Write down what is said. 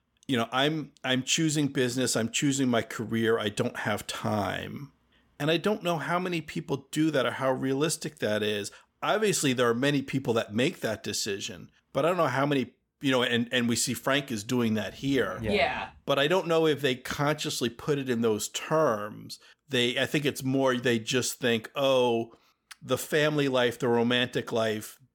you know, I'm I'm choosing business, I'm choosing my career, I don't have time. And I don't know how many people do that or how realistic that is. Obviously there are many people that make that decision, but I don't know how many, you know, and, and we see Frank is doing that here. Yeah. yeah. But I don't know if they consciously put it in those terms. They I think it's more they just think, oh, the family life the romantic life